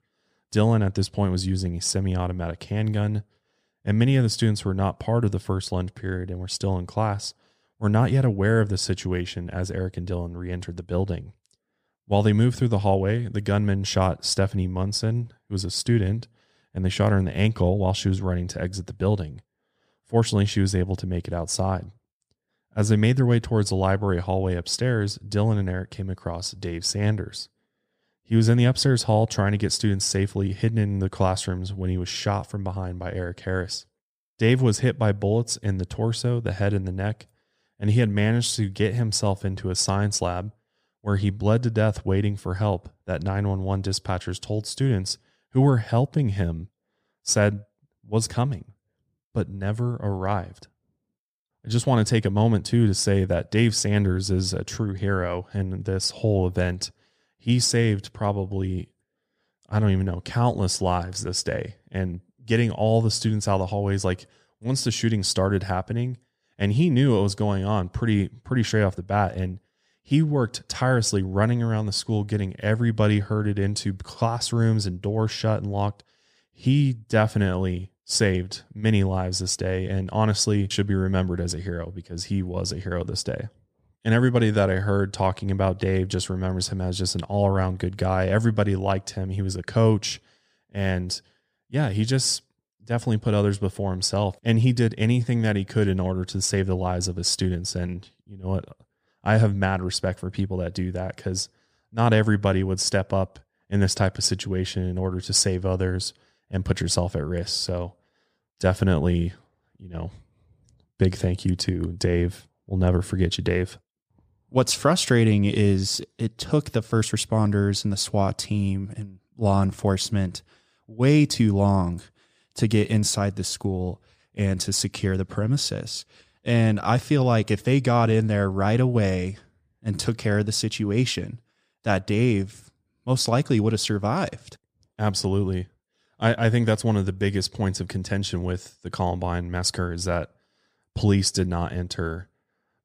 Dylan, at this point, was using a semi automatic handgun. And many of the students who were not part of the first lunch period and were still in class were not yet aware of the situation as Eric and Dylan re entered the building. While they moved through the hallway, the gunmen shot Stephanie Munson, who was a student, and they shot her in the ankle while she was running to exit the building. Fortunately, she was able to make it outside. As they made their way towards the library hallway upstairs, Dylan and Eric came across Dave Sanders. He was in the upstairs hall trying to get students safely hidden in the classrooms when he was shot from behind by Eric Harris. Dave was hit by bullets in the torso, the head, and the neck, and he had managed to get himself into a science lab. Where he bled to death waiting for help, that 911 dispatchers told students who were helping him said was coming, but never arrived. I just want to take a moment too to say that Dave Sanders is a true hero in this whole event. He saved probably, I don't even know, countless lives this day. And getting all the students out of the hallways, like once the shooting started happening, and he knew it was going on pretty, pretty straight off the bat. And he worked tirelessly running around the school, getting everybody herded into classrooms and doors shut and locked. He definitely saved many lives this day and honestly should be remembered as a hero because he was a hero this day. And everybody that I heard talking about Dave just remembers him as just an all around good guy. Everybody liked him. He was a coach. And yeah, he just definitely put others before himself. And he did anything that he could in order to save the lives of his students. And you know what? I have mad respect for people that do that because not everybody would step up in this type of situation in order to save others and put yourself at risk. So, definitely, you know, big thank you to Dave. We'll never forget you, Dave. What's frustrating is it took the first responders and the SWAT team and law enforcement way too long to get inside the school and to secure the premises. And I feel like if they got in there right away and took care of the situation, that Dave most likely would have survived. Absolutely, I, I think that's one of the biggest points of contention with the Columbine massacre is that police did not enter